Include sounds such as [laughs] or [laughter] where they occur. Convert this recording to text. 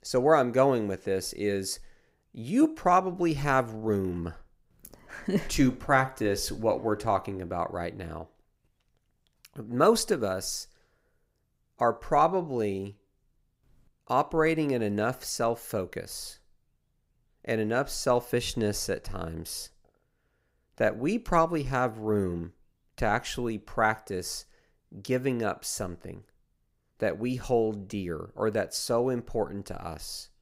So, where I'm going with this is you probably have room [laughs] to practice what we're talking about right now. Most of us are probably operating in enough self focus. And enough selfishness at times, that we probably have room to actually practice giving up something that we hold dear, or that's so important to us,